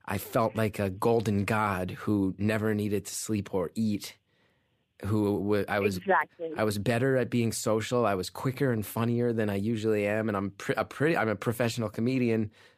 I felt like a golden god who never needed to sleep or eat who I was exactly. I was better at being social I was quicker and funnier than I usually am and I'm pr- a pretty I'm a professional comedian